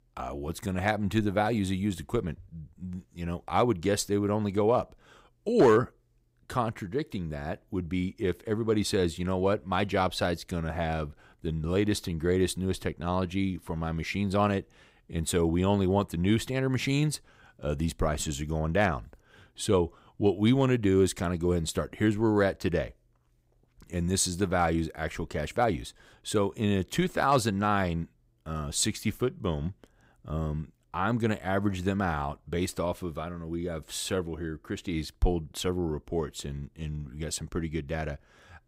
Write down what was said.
uh, what's going to happen to the values of used equipment? You know, I would guess they would only go up. Or contradicting that would be if everybody says, you know what, my job site's going to have the latest and greatest, newest technology for my machines on it. And so we only want the new standard machines. Uh, these prices are going down. So what we want to do is kind of go ahead and start. Here's where we're at today. And this is the values, actual cash values. So, in a 2009 60 uh, foot boom, um, I'm going to average them out based off of, I don't know, we have several here. Christie's pulled several reports and, and we got some pretty good data.